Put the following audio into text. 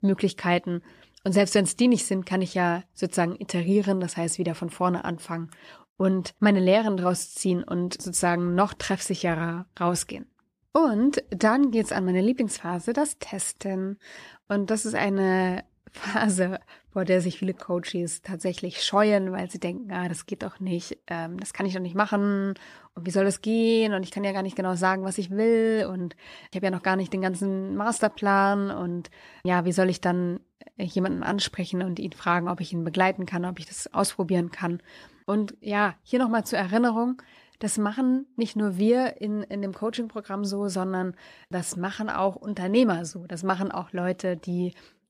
Möglichkeiten. Und selbst wenn es die nicht sind, kann ich ja sozusagen iterieren, das heißt wieder von vorne anfangen. Und meine Lehren draus ziehen und sozusagen noch treffsicherer rausgehen. Und dann geht's an meine Lieblingsphase, das Testen. Und das ist eine Phase, vor der sich viele Coaches tatsächlich scheuen, weil sie denken, ah, das geht doch nicht, das kann ich doch nicht machen. Und wie soll das gehen? Und ich kann ja gar nicht genau sagen, was ich will. Und ich habe ja noch gar nicht den ganzen Masterplan. Und ja, wie soll ich dann jemanden ansprechen und ihn fragen, ob ich ihn begleiten kann, ob ich das ausprobieren kann? Und ja, hier nochmal zur Erinnerung. Das machen nicht nur wir in, in dem Coaching-Programm so, sondern das machen auch Unternehmer so. Das machen auch Leute, die